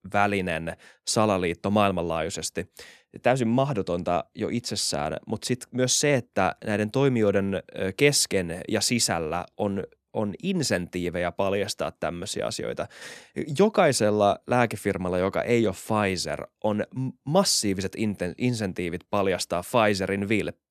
välinen salaliitto maailmanlaajuisesti. Täysin mahdotonta jo itsessään, mutta sitten myös se, että näiden toimijoiden ö, kesken ja sisällä on on insentiivejä paljastaa tämmöisiä asioita. Jokaisella lääkefirmalla, joka ei ole Pfizer, on massiiviset insentiivit paljastaa Pfizerin